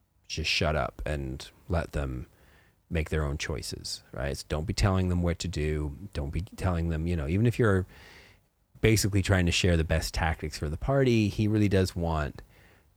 just shut up and let them... Make their own choices, right? It's don't be telling them what to do. Don't be telling them, you know, even if you're basically trying to share the best tactics for the party, he really does want